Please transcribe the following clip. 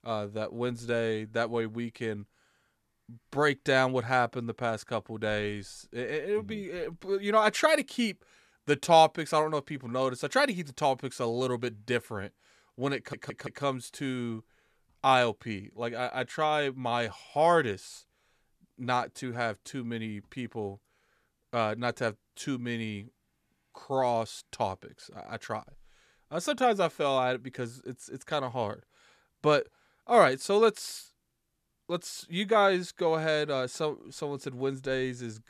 Uh, that wednesday that way we can break down what happened the past couple days it, it, it'll be it, you know i try to keep the topics i don't know if people notice i try to keep the topics a little bit different when it comes to iop like I, I try my hardest not to have too many people uh, not to have too many cross topics i, I try uh, sometimes i fail at it because it's it's kind of hard but all right so let's let's you guys go ahead uh so someone said wednesdays is